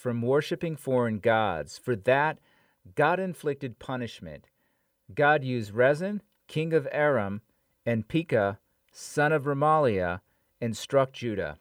from worshiping foreign gods, for that God inflicted punishment. God used Rezin, king of Aram, and Pekah, son of Ramaliah, and struck Judah.